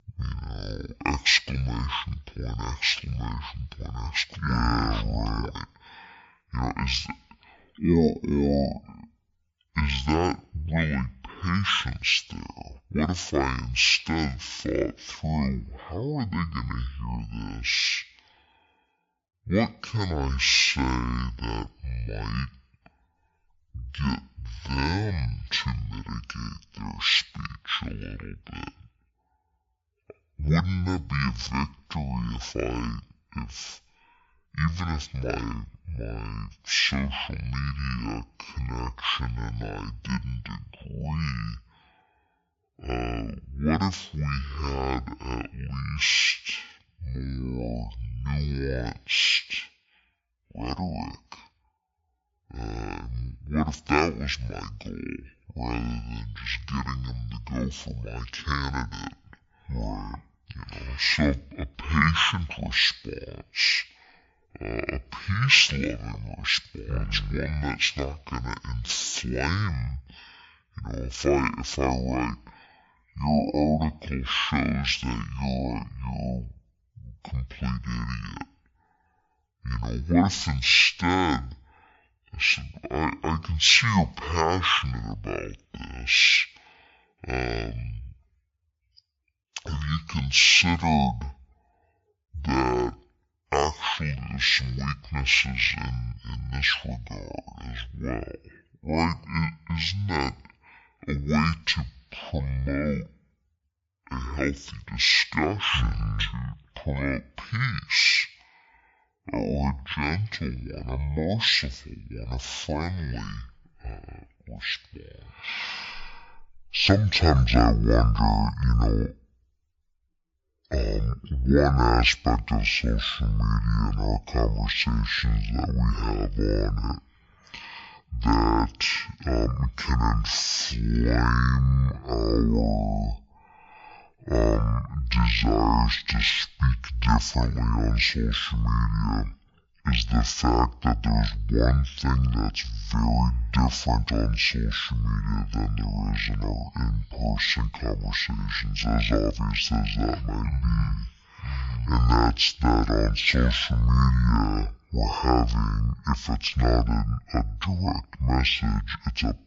you know, exclamation point, exclamation point, exclamation yeah, point. Right. You know, is that, or, or is that really patience there? What if I instead thought through, how are they going to hear this? What can I say that might get them to mitigate their speech a little bit? Wouldn't that be a victory if I, if, even if my, my social media connection and I didn't agree, uh, what if we had at least more nuanced rhetoric? Uh, and what if that was my goal rather than just getting them to go for my candidate? Right. You know. So a patient response, uh, a peace loving response, mm. one that's not going to inflame. You know, if I if I write your article shows that you're a, you a complete idiot. You know, what if instead I said I, I can see you're passionate about this. Um, have you considered? That actually, there's some weaknesses in, in this regard as well, right? Isn't that a way to promote a healthy discussion, mm-hmm. to promote peace or a gentle one, a merciful one, a friendly uh, response? Sometimes I wonder, you know, um, one aspect of social media and our conversations that we have on it that um, can inflame our um, desires to speak differently on social media. Is the fact that there's one thing that's very different on social media than there is in our in person conversations, as obvious as that might mm-hmm, be. Mm-hmm. And that's that on social media, we're having, if it's not an, a direct message, it's a